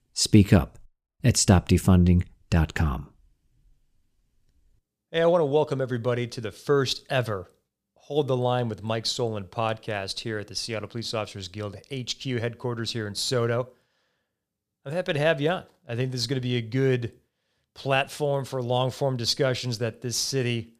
Speak up at StopDefunding.com. Hey, I want to welcome everybody to the first ever hold the line with Mike Solon podcast here at the Seattle police officers guild HQ headquarters here in Soto. I'm happy to have you on. I think this is going to be a good platform for long form discussions that this city,